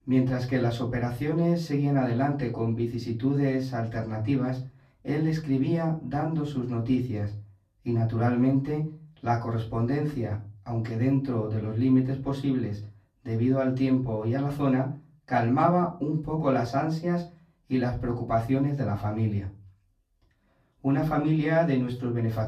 Mientras que las operaciones seguían adelante con vicisitudes alternativas él escribía dando sus noticias y naturalmente la correspondencia, aunque dentro de los límites posibles, debido al tiempo y a la zona, calmaba un poco las ansias y las preocupaciones de la familia. Una familia de nuestros